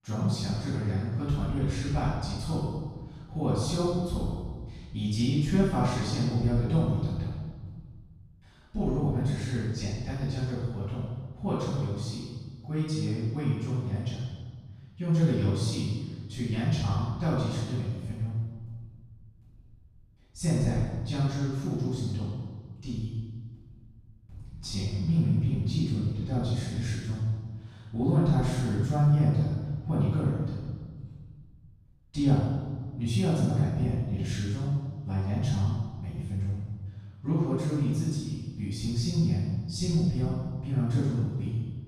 总想这个人和团队的失败及错误。或修补错误，以及缺乏实现目标的动力等等。不如我们只是简单的将这个活动或称游戏归结为中延展，用这个游戏去延长倒计时的每一分钟。现在将之付诸行动。第一，请命名并记住你的倒计时的时钟，无论它是专业的或你个人的。第二。你需要怎么改变你的时钟来延长每一分钟？如何致力自己履行新年新目标，并让这种努力